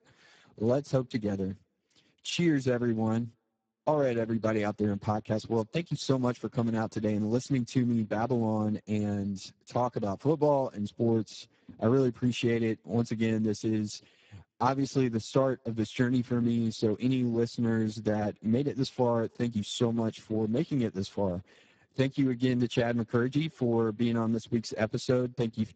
Let's hope together. Cheers, everyone. All right, everybody out there in podcast world, thank you so much for coming out today and listening to me Babylon and talk about football and sports. I really appreciate it. Once again, this is. Obviously the start of this journey for me so any listeners that made it this far thank you so much for making it this far. Thank you again to Chad McCurdy for being on this week's episode. Thank you